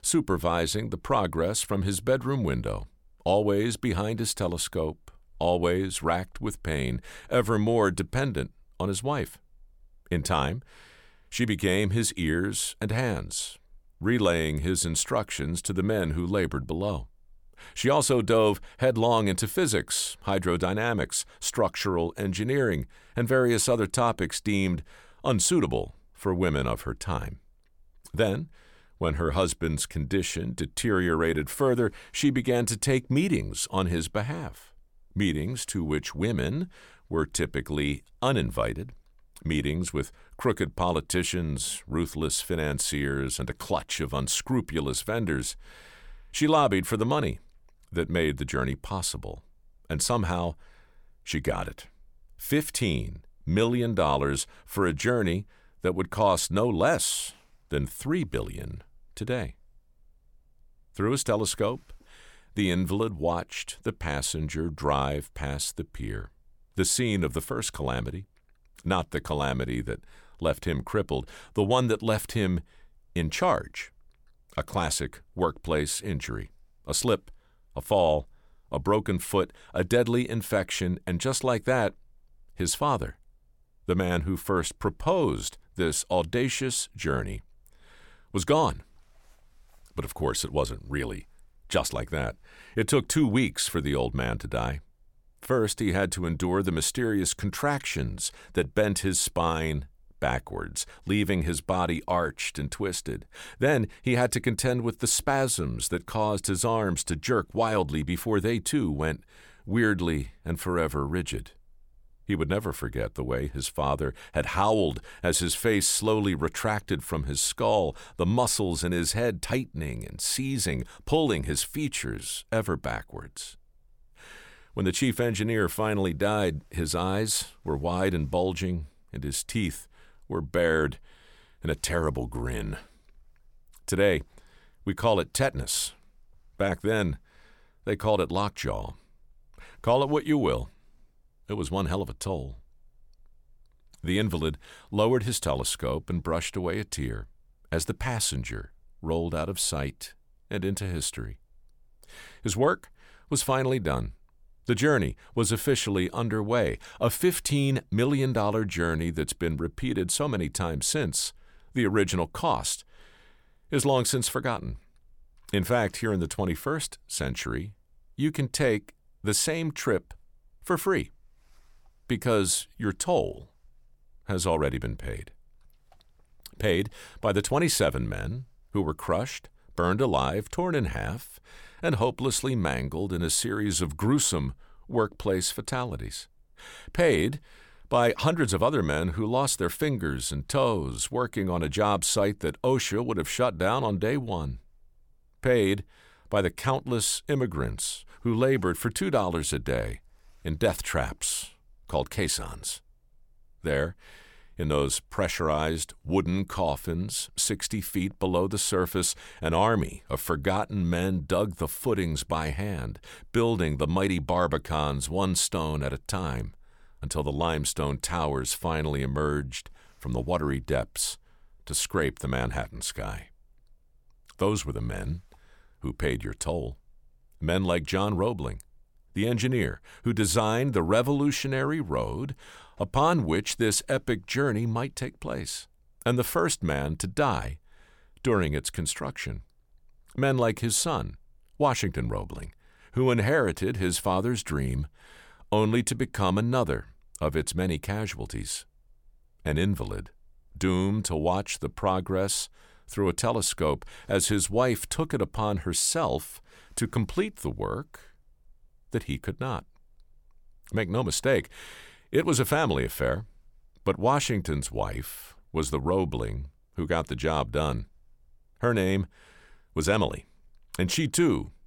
supervising the progress from his bedroom window always behind his telescope always racked with pain ever more dependent on his wife in time she became his ears and hands. Relaying his instructions to the men who labored below. She also dove headlong into physics, hydrodynamics, structural engineering, and various other topics deemed unsuitable for women of her time. Then, when her husband's condition deteriorated further, she began to take meetings on his behalf, meetings to which women were typically uninvited. Meetings with crooked politicians, ruthless financiers, and a clutch of unscrupulous vendors. She lobbied for the money that made the journey possible, and somehow she got it. Fifteen million dollars for a journey that would cost no less than three billion today. Through his telescope, the invalid watched the passenger drive past the pier, the scene of the first calamity. Not the calamity that left him crippled, the one that left him in charge. A classic workplace injury. A slip, a fall, a broken foot, a deadly infection, and just like that, his father, the man who first proposed this audacious journey, was gone. But of course, it wasn't really just like that. It took two weeks for the old man to die. First he had to endure the mysterious contractions that bent his spine backwards, leaving his body arched and twisted; then he had to contend with the spasms that caused his arms to jerk wildly before they, too, went weirdly and forever rigid. He would never forget the way his father had howled as his face slowly retracted from his skull, the muscles in his head tightening and seizing, pulling his features ever backwards. When the chief engineer finally died, his eyes were wide and bulging, and his teeth were bared in a terrible grin. Today, we call it tetanus. Back then, they called it lockjaw. Call it what you will, it was one hell of a toll. The invalid lowered his telescope and brushed away a tear as the passenger rolled out of sight and into history. His work was finally done. The journey was officially underway, a $15 million journey that's been repeated so many times since, the original cost is long since forgotten. In fact, here in the 21st century, you can take the same trip for free, because your toll has already been paid. Paid by the 27 men who were crushed. Burned alive, torn in half, and hopelessly mangled in a series of gruesome workplace fatalities. Paid by hundreds of other men who lost their fingers and toes working on a job site that OSHA would have shut down on day one. Paid by the countless immigrants who labored for $2 a day in death traps called caissons. There, in those pressurized wooden coffins, sixty feet below the surface, an army of forgotten men dug the footings by hand, building the mighty barbicans one stone at a time until the limestone towers finally emerged from the watery depths to scrape the Manhattan sky. Those were the men who paid your toll, men like John Roebling. The engineer who designed the revolutionary road upon which this epic journey might take place, and the first man to die during its construction. Men like his son, Washington Roebling, who inherited his father's dream only to become another of its many casualties, an invalid, doomed to watch the progress through a telescope as his wife took it upon herself to complete the work. That he could not. Make no mistake, it was a family affair, but Washington's wife was the Roebling who got the job done. Her name was Emily, and she too